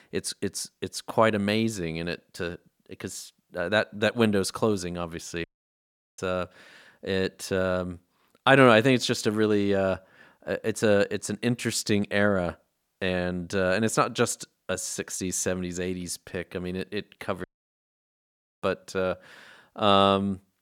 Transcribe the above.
it's it's it's quite amazing and it to cuz uh, that that window's closing obviously uh, it um, I don't know I think it's just a really uh, it's a it's an interesting era and uh, and it's not just a 60s 70s 80s pick I mean it it covers but uh,